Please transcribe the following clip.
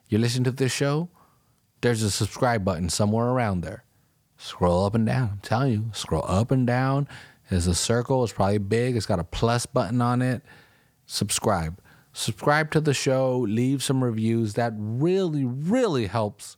you listen to this show, there's a subscribe button somewhere around there. Scroll up and down, I'm telling you, scroll up and down. There's a circle, it's probably big, it's got a plus button on it. Subscribe. Subscribe to the show, leave some reviews. That really, really helps.